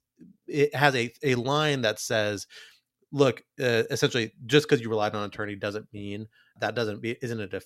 it has a a line that says look uh, essentially just because you relied on an attorney doesn't mean that doesn't be, isn't a